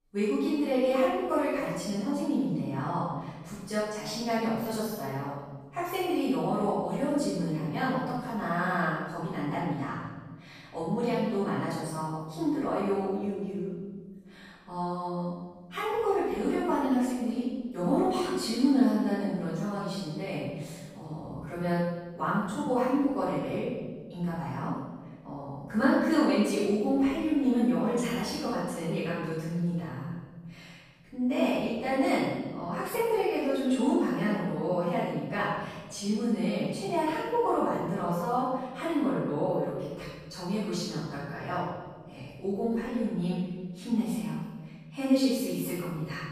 외국인들에게 한국어를 가르치는 선생님인데요. 부쩍 자신감이 없어졌어요. 학생들이 영어로 어려운 질문을 하면 어떡하나 겁이 난답니다. 업무량도 많아져서 힘들어요, 유유. 어, 한국어를 배우려고 하는 학생들이 영어로 막 질문을 한다는 그런 상황이신데, 어, 그러면 왕초보 한국어 레벨인가봐요. 어, 그만큼 왠지 5086님은 영어를 잘하실 것 같은 예감도 듭니다. 근데 일단은, 어, 학생들에게도 좀 좋은 방향으로 해야 되니까 질문을 최대한 한국어로 만들어서 하는 걸로 이렇게 딱 정해보시면 어떨까요? 예, 5086님, 힘내세요. 해내실 수 있을 겁니다.